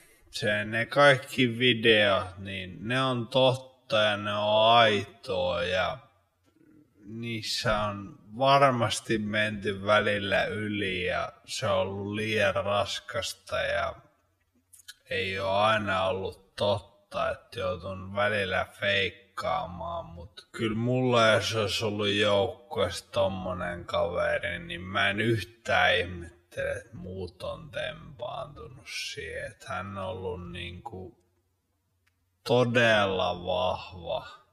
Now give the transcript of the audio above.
Se, ne kaikki videot, niin ne on totta ja ne on aitoa ja niissä on varmasti menty välillä yli ja se on ollut liian raskasta ja ei ole aina ollut totta, että joutun välillä feikkaamaan, mutta kyllä mulla jos olisi ollut joukkueessa tommonen kaveri, niin mä en yhtään ihmettele, että muut on tempaantunut siihen, Et hän on ollut niin kuin, todella vahva